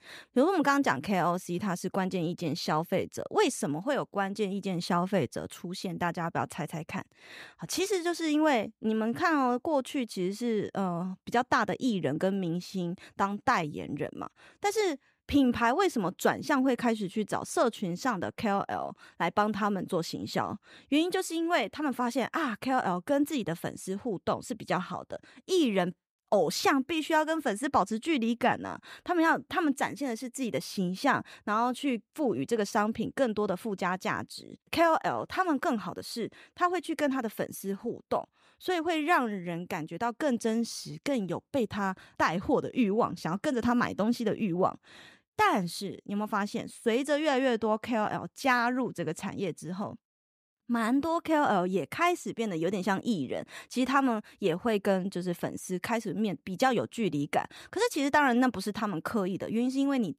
？比如我们刚刚讲 KOC，它是关键意见消费者，为什么会有关键意见消费者出现？大家要不要猜猜看？其实就是因为你们看哦，过去其实是呃比较大的艺人跟明星当代言人嘛，但是。品牌为什么转向会开始去找社群上的 KOL 来帮他们做行销？原因就是因为他们发现啊，KOL 跟自己的粉丝互动是比较好的。艺人、偶像必须要跟粉丝保持距离感呢、啊，他们要他们展现的是自己的形象，然后去赋予这个商品更多的附加价值。KOL 他们更好的是，他会去跟他的粉丝互动，所以会让人感觉到更真实，更有被他带货的欲望，想要跟着他买东西的欲望。但是，你有没有发现，随着越来越多 KOL 加入这个产业之后？蛮多 KOL 也开始变得有点像艺人，其实他们也会跟就是粉丝开始面比较有距离感。可是其实当然那不是他们刻意的原因，是因为你